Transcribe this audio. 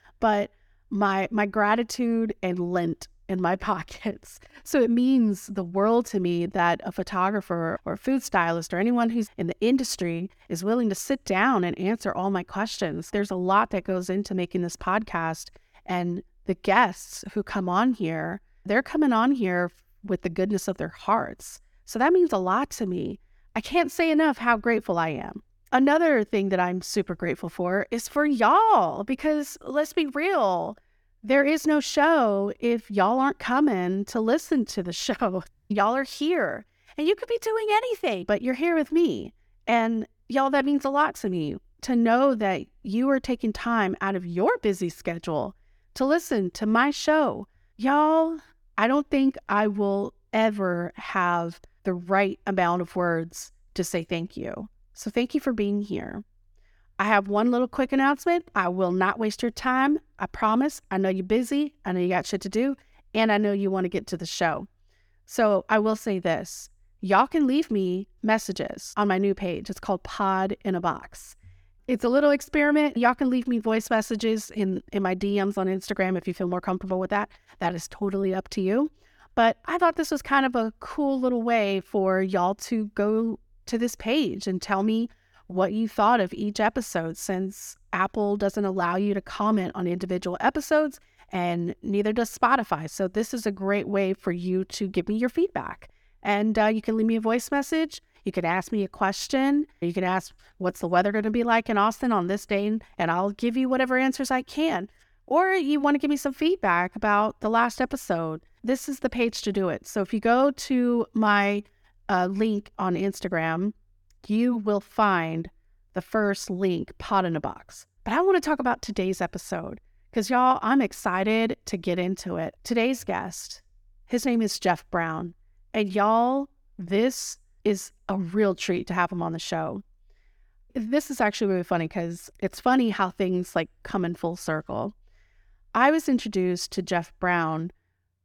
but my my gratitude and lint in my pockets so it means the world to me that a photographer or a food stylist or anyone who's in the industry is willing to sit down and answer all my questions there's a lot that goes into making this podcast and the guests who come on here they're coming on here with the goodness of their hearts so that means a lot to me I can't say enough how grateful I am. Another thing that I'm super grateful for is for y'all, because let's be real, there is no show if y'all aren't coming to listen to the show. Y'all are here and you could be doing anything, but you're here with me. And y'all, that means a lot to me to know that you are taking time out of your busy schedule to listen to my show. Y'all, I don't think I will ever have the right amount of words to say thank you. So thank you for being here. I have one little quick announcement. I will not waste your time. I promise. I know you're busy. I know you got shit to do. And I know you want to get to the show. So I will say this. Y'all can leave me messages on my new page. It's called Pod in a box. It's a little experiment. Y'all can leave me voice messages in in my DMs on Instagram if you feel more comfortable with that. That is totally up to you. But I thought this was kind of a cool little way for y'all to go to this page and tell me what you thought of each episode since Apple doesn't allow you to comment on individual episodes and neither does Spotify. So, this is a great way for you to give me your feedback. And uh, you can leave me a voice message. You can ask me a question. You can ask, What's the weather going to be like in Austin on this day? And I'll give you whatever answers I can. Or you want to give me some feedback about the last episode this is the page to do it so if you go to my uh, link on instagram you will find the first link pot in a box but i want to talk about today's episode because y'all i'm excited to get into it today's guest his name is jeff brown and y'all this is a real treat to have him on the show this is actually really funny because it's funny how things like come in full circle i was introduced to jeff brown